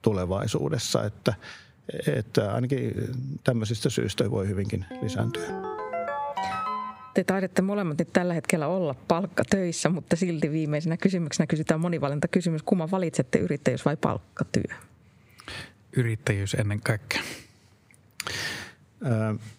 tulevaisuudessa, että, että ainakin tämmöisistä syistä voi hyvinkin lisääntyä. Te taidatte molemmat nyt tällä hetkellä olla palkkatöissä, mutta silti viimeisenä kysymyksenä kysytään monivalinta kysymys, kumman valitsette yrittäjyys vai palkkatyö? Yrittäjyys ennen kaikkea.